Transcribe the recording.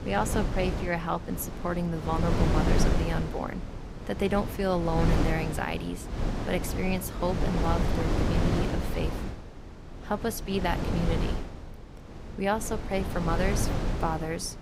We also pray for your help in supporting the vulnerable mothers of the unborn, that they don't feel alone in their anxieties, but experience hope and love through a community of faith. Help us be that community. We also pray for mothers Fathers